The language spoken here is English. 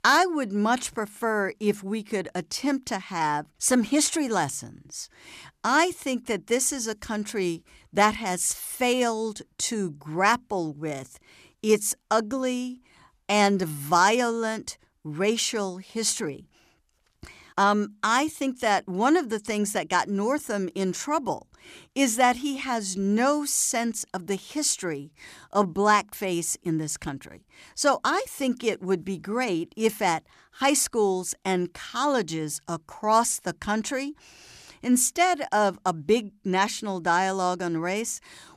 I would much prefer if we could attempt to have some history lessons. I think that this is a country that has failed to grapple with its ugly and violent racial history. Um, I think that one of the things that got Northam in trouble is that he has no sense of the history of blackface in this country. So I think it would be great if at high schools and colleges across the country, instead of a big national dialogue on race,